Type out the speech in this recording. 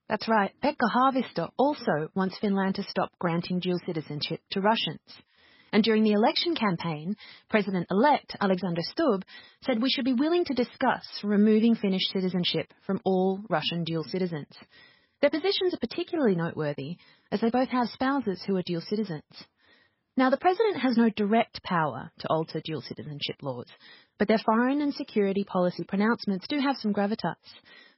That's right, Pekka Harvester also wants Finland to stop granting dual citizenship to Russians. And during the election campaign, President elect Alexander Stubb said we should be willing to discuss removing Finnish citizenship from all Russian dual citizens. Their positions are particularly noteworthy as they both have spouses who are dual citizens. Now, the president has no direct power to alter dual citizenship laws, but their foreign and security policy pronouncements do have some gravitas,